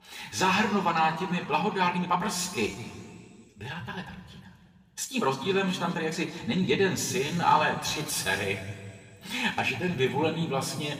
zahrnovaná těmi blahodárnými paprsky, byla tahle ta rodina. S tím rozdílem, že tam tady jaksi není jeden syn, ale tři dcery. A že ten vyvolený vlastně